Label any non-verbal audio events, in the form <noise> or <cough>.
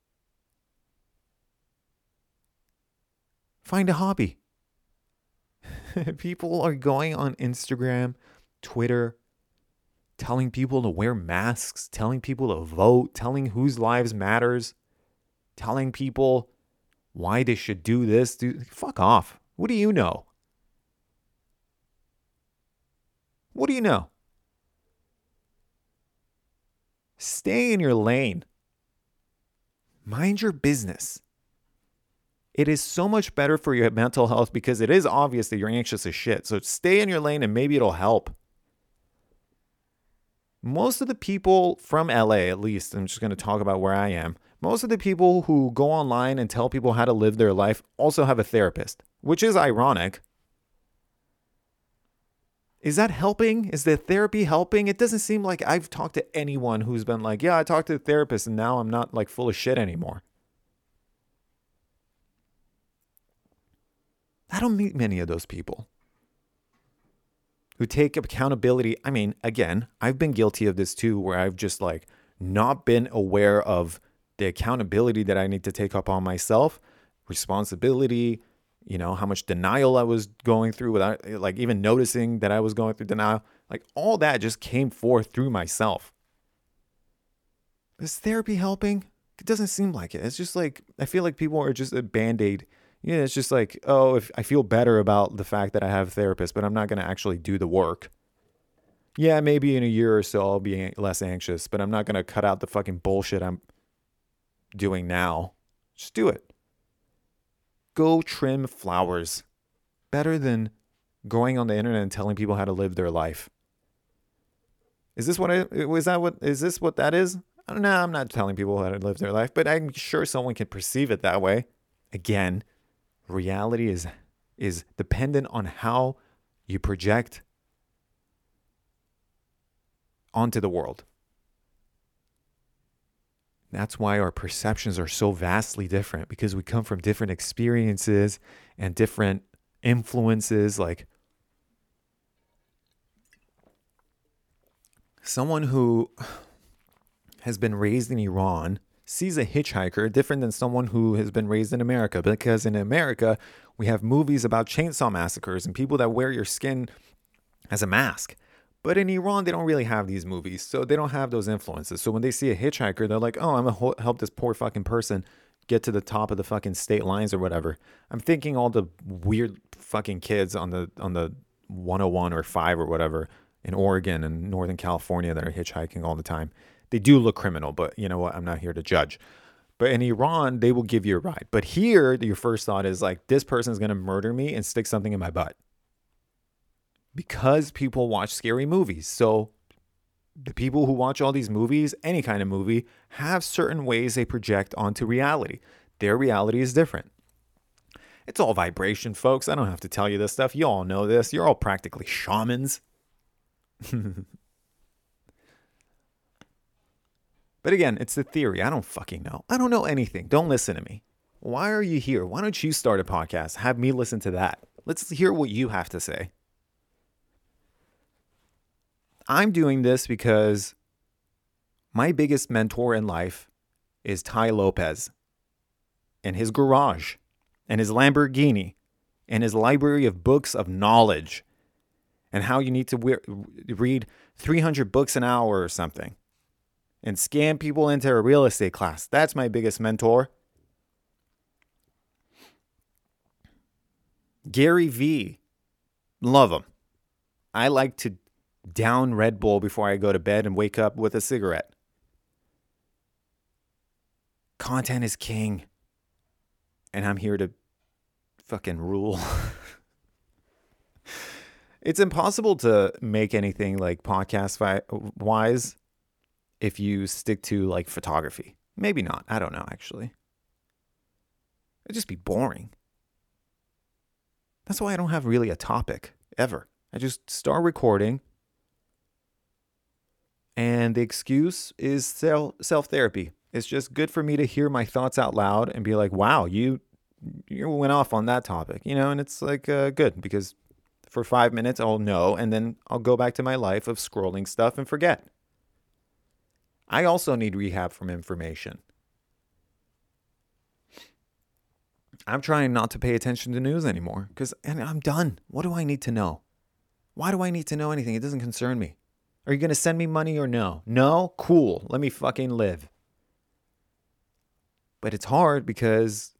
find a hobby <laughs> people are going on instagram twitter telling people to wear masks telling people to vote telling whose lives matters telling people why they should do this fuck off what do you know What do you know? Stay in your lane. Mind your business. It is so much better for your mental health because it is obvious that you're anxious as shit. So stay in your lane and maybe it'll help. Most of the people from LA, at least, I'm just going to talk about where I am. Most of the people who go online and tell people how to live their life also have a therapist, which is ironic. Is that helping? Is the therapy helping? It doesn't seem like I've talked to anyone who's been like, yeah, I talked to the therapist, and now I'm not like full of shit anymore. I don't meet many of those people who take accountability. I mean, again, I've been guilty of this too, where I've just like not been aware of the accountability that I need to take up on myself, responsibility you know how much denial i was going through without like even noticing that i was going through denial like all that just came forth through myself is therapy helping it doesn't seem like it it's just like i feel like people are just a bandaid you know it's just like oh if i feel better about the fact that i have a therapist but i'm not going to actually do the work yeah maybe in a year or so i'll be less anxious but i'm not going to cut out the fucking bullshit i'm doing now just do it go trim flowers better than going on the internet and telling people how to live their life is this what i is that what is this what that is i don't know i'm not telling people how to live their life but i'm sure someone can perceive it that way again reality is is dependent on how you project onto the world that's why our perceptions are so vastly different because we come from different experiences and different influences. Like, someone who has been raised in Iran sees a hitchhiker different than someone who has been raised in America because in America, we have movies about chainsaw massacres and people that wear your skin as a mask. But in Iran they don't really have these movies. So they don't have those influences. So when they see a hitchhiker they're like, "Oh, I'm going to help this poor fucking person get to the top of the fucking state lines or whatever." I'm thinking all the weird fucking kids on the on the 101 or 5 or whatever in Oregon and northern California that are hitchhiking all the time. They do look criminal, but you know what? I'm not here to judge. But in Iran, they will give you a ride. But here, your first thought is like, "This person is going to murder me and stick something in my butt." Because people watch scary movies. So, the people who watch all these movies, any kind of movie, have certain ways they project onto reality. Their reality is different. It's all vibration, folks. I don't have to tell you this stuff. You all know this. You're all practically shamans. <laughs> but again, it's the theory. I don't fucking know. I don't know anything. Don't listen to me. Why are you here? Why don't you start a podcast? Have me listen to that? Let's hear what you have to say. I'm doing this because my biggest mentor in life is Ty Lopez, and his garage, and his Lamborghini, and his library of books of knowledge, and how you need to we- read 300 books an hour or something, and scam people into a real estate class. That's my biggest mentor, Gary V. Love him. I like to. Down Red Bull before I go to bed and wake up with a cigarette. Content is king. And I'm here to fucking rule. <laughs> it's impossible to make anything like podcast wise if you stick to like photography. Maybe not. I don't know, actually. It'd just be boring. That's why I don't have really a topic ever. I just start recording. And the excuse is self-therapy. It's just good for me to hear my thoughts out loud and be like, "Wow, you you went off on that topic, you know and it's like uh, good because for five minutes I'll know, and then I'll go back to my life of scrolling stuff and forget. I also need rehab from information. I'm trying not to pay attention to news anymore because I'm done. What do I need to know? Why do I need to know anything? It doesn't concern me. Are you going to send me money or no? No, cool. Let me fucking live. But it's hard because